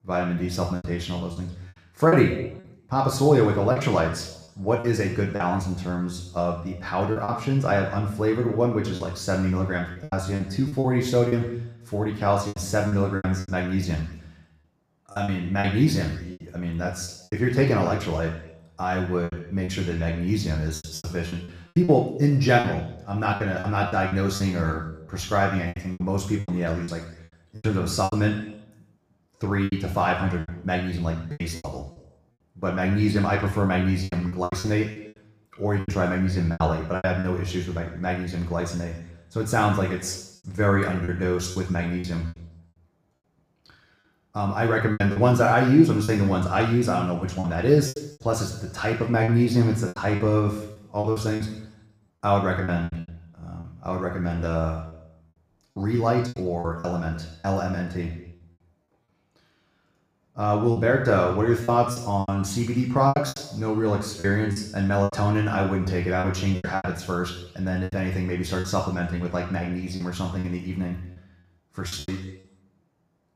vitamin D supplementation, all those things. Freddie, Papa Solia with electrolytes. What is a good balance in terms of the powder options? I have unflavored one, which is like 70 milligrams potassium, 240 sodium, 40 calcium, 7 milligrams magnesium. I mean, magnesium. I mean, that's if you're taking electrolyte, I would make sure that magnesium is sufficient. People in general, I'm not going to, I'm not diagnosing or prescribing anything, but most people need at least like in terms of a supplement, three to 500 magnesium, like base level. But magnesium, I prefer magnesium glycinate, or you can try magnesium malate, but I have no issues with magnesium glycinate. So it sounds like it's very underdosed with magnesium. Um, i recommend the ones that i use i'm just saying the ones i use i don't know which one that is plus it's the type of magnesium it's the type of all those things i would recommend um, i would recommend a uh, relight or element l-m-n-t uh, wilberto what are your thoughts on cbd products no real experience and melatonin i wouldn't take it i would change your habits first and then if anything maybe start supplementing with like magnesium or something in the evening for sleep